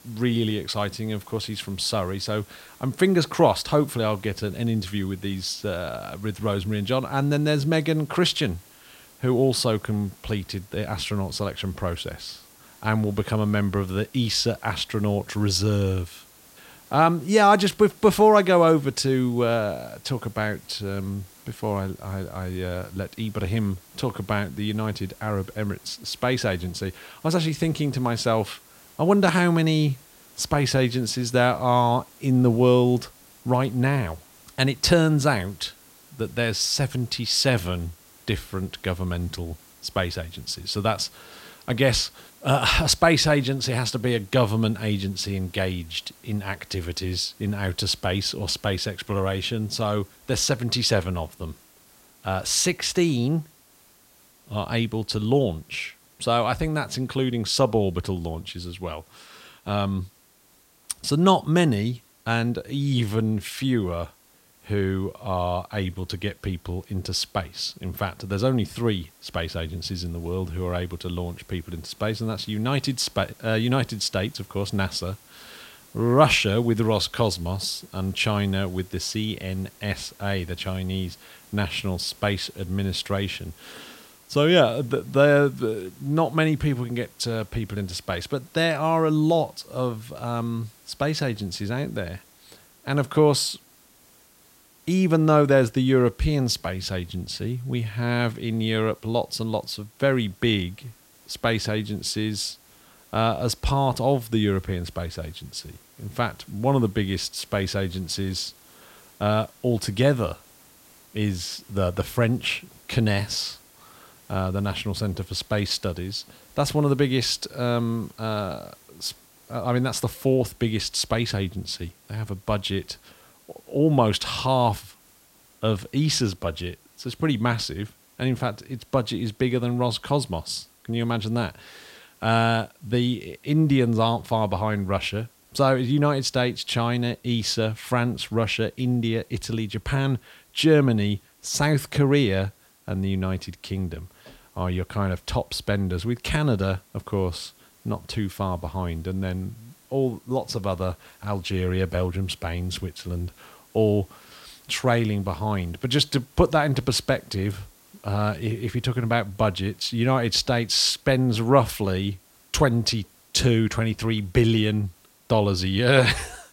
Really exciting, of course. He's from Surrey, so I'm fingers crossed. Hopefully, I'll get an, an interview with these uh, with Rosemary and John. And then there's Megan Christian. Who also completed the astronaut selection process and will become a member of the ESA Astronaut Reserve. Um, Yeah, I just, before I go over to uh, talk about, um, before I I, uh, let Ibrahim talk about the United Arab Emirates Space Agency, I was actually thinking to myself, I wonder how many space agencies there are in the world right now. And it turns out that there's 77 different governmental space agencies so that's i guess uh, a space agency has to be a government agency engaged in activities in outer space or space exploration so there's 77 of them uh, 16 are able to launch so i think that's including suborbital launches as well um, so not many and even fewer who are able to get people into space? In fact, there's only three space agencies in the world who are able to launch people into space, and that's United, uh, United States, of course, NASA, Russia with Roscosmos, and China with the CNSA, the Chinese National Space Administration. So, yeah, they're, they're, not many people can get uh, people into space, but there are a lot of um, space agencies out there. And of course, even though there's the European Space Agency, we have in Europe lots and lots of very big space agencies uh, as part of the European Space Agency. In fact, one of the biggest space agencies uh, altogether is the, the French CNES, uh, the National Center for Space Studies. That's one of the biggest, um, uh, sp- I mean, that's the fourth biggest space agency. They have a budget. Almost half of ESA's budget. So it's pretty massive. And in fact, its budget is bigger than Roscosmos. Can you imagine that? Uh, the Indians aren't far behind Russia. So the United States, China, ESA, France, Russia, India, Italy, Japan, Germany, South Korea, and the United Kingdom are your kind of top spenders. With Canada, of course. Not too far behind, and then all lots of other Algeria, Belgium, Spain, Switzerland all trailing behind. But just to put that into perspective, uh, if you're talking about budgets, the United States spends roughly 22, 23 billion dollars a year,